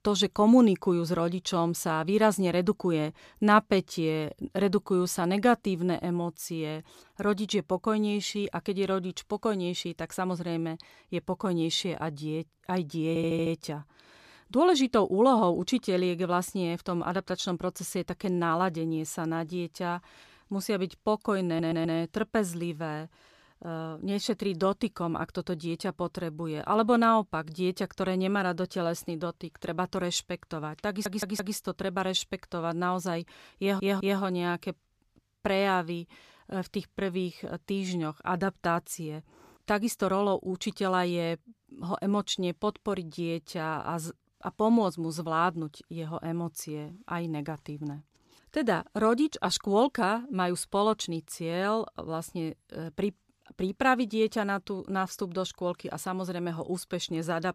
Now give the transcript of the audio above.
to, že komunikujú s rodičom, sa výrazne redukuje napätie, redukujú sa negatívne emócie, rodič je pokojnejší a keď je rodič pokojnejší, tak samozrejme je pokojnejšie a dieť, aj dieťa. Dôležitou úlohou učiteľiek vlastne v tom adaptačnom procese je také naladenie sa na dieťa. Musia byť pokojné, trpezlivé nešetrí dotykom, ak toto dieťa potrebuje. Alebo naopak, dieťa, ktoré nemá rado telesný dotyk, treba to rešpektovať. Takisto treba rešpektovať naozaj jeho nejaké prejavy v tých prvých týždňoch adaptácie. Takisto rolou učiteľa je ho emočne podporiť dieťa a, z, a pomôcť mu zvládnuť jeho emócie, aj negatívne. Teda rodič a škôlka majú spoločný cieľ vlastne pri prípraviť dieťa na, tú, na vstup do škôlky a samozrejme ho úspešne